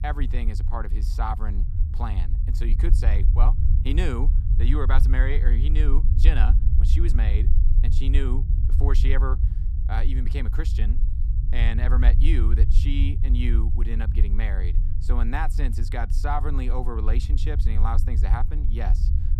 everything is a part of His sovereign plan. And so you could say, well, He knew that you were about to marry, or He knew Jenna when she was made, and she knew before she ever uh, even became a Christian. And ever met you, that she and you would end up getting married. So, in that sense, is God sovereignly over relationships and he allows things to happen? Yes.